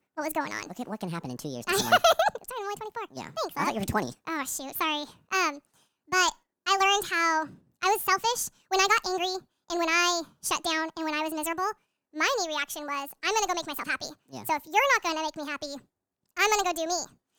what was going on? Okay, what can happen in two years to someone? Sorry, I'm only twenty four. Yeah. Thanks. Love. I thought you were twenty. Oh shoot. Sorry. Um, but I learned how I was selfish when I got angry and when I shut down and when I was miserable, my knee reaction was, I'm gonna go make myself happy. Yeah. So if you're not gonna make me happy, I'm gonna go do me.